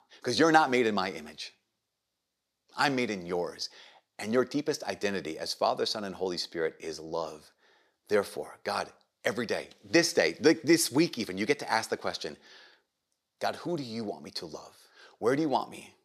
Because you're not made in my image; I'm made in yours, and your deepest identity as Father, Son, and Holy Spirit is love. Therefore, God, every day, this day, like this week, even you get to ask the question: God, who do you want me to love? Where do you want me?